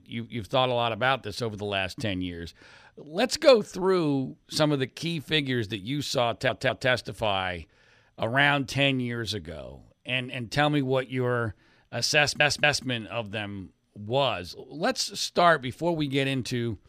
you, you've thought a lot about this over the last 10 years. Let's go through some of the key figures that you saw testify around 10 years ago and, and tell me what your assessment of them was. Let's start before we get into